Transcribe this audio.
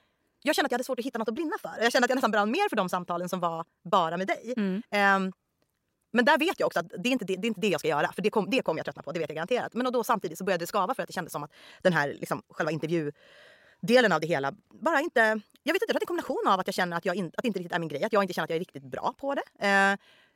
Jag kände att jag hade svårt att hitta något att brinna för. Jag kände att jag nästan kände brann mer för de samtalen som var bara med dig. Mm. Um, men där vet jag också att det är inte det, det, är inte det jag ska göra. För Det kommer det kom jag tröttna på. det vet jag garanterat. Men och då Samtidigt så började det skava. för att Det kändes som att den här liksom själva intervjudelen av det hela bara inte... Jag, vet inte, jag tror att det är en kombination av att jag känner att, jag in, att det inte riktigt är min grej att jag inte känner att jag är riktigt bra på det.